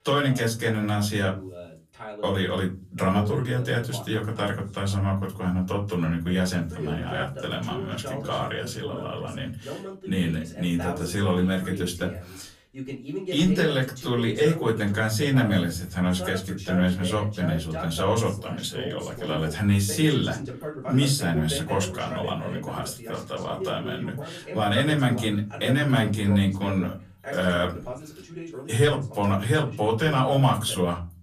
toinen keskeinen asia oli oli... Dramaturgia tietysti, joka tarkoittaa samaa kuin kun hän on tottunut niin kuin jäsentämään ja ajattelemaan myöskin kaaria sillä lailla, niin, niin, niin tota, sillä oli merkitystä. Intellektuuli ei kuitenkaan siinä mielessä, että hän olisi keskittynyt esimerkiksi oppineisuutensa osoittamiseen jollakin lailla, että hän ei sillä missään nimessä koskaan olla niin haastateltavaa tai mennyt, vaan enemmänkin helppona, enemmänkin niin helppona helppoutena omaksua